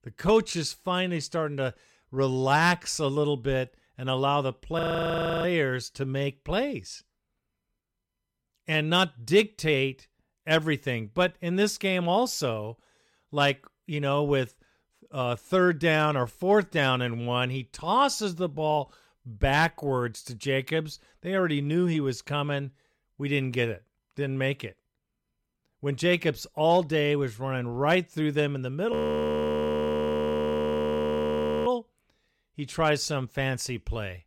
The coach is finally starting to relax a little bit and allow the players to make plays and not dictate. Everything. But in this game, also, like, you know, with uh, third down or fourth down and one, he tosses the ball backwards to Jacobs. They already knew he was coming. We didn't get it, didn't make it. When Jacobs all day was running right through them in the middle, he tries some fancy play.